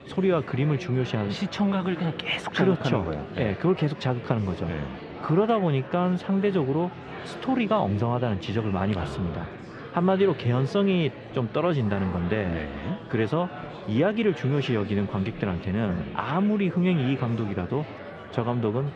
소리와 그림을 중요시하는 시청각을 그냥 계속 자극하는 그렇죠. 거예요. 예. 네. 네, 그걸 계속 자극하는 거죠. 네. 그러다 보니까 상대적으로 스토리가 엉성하다는 지적을 많이 받습니다 아. 한마디로 개연성이 좀 떨어진다는 건데 네. 그래서 이야기를 중요시 여기는 관객들한테는 아무리 흥행 이 감독이라도 저 감독은